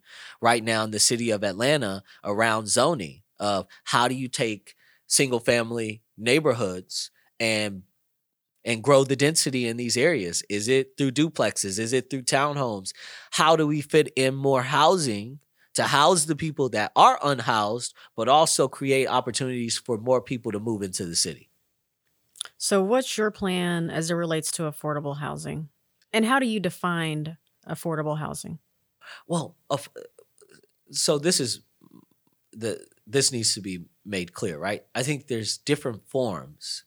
right now in the city of Atlanta around zoning of how do you take single family neighborhoods and and grow the density in these areas is it through duplexes is it through townhomes how do we fit in more housing to house the people that are unhoused but also create opportunities for more people to move into the city so what's your plan as it relates to affordable housing and how do you define affordable housing well so this is the this needs to be made clear right i think there's different forms